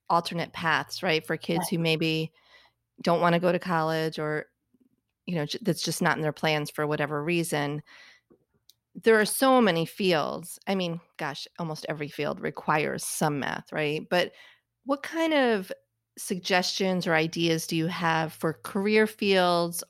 alternate paths, right? for kids right. who maybe, don't want to go to college or you know that's just not in their plans for whatever reason there are so many fields i mean gosh almost every field requires some math right but what kind of suggestions or ideas do you have for career fields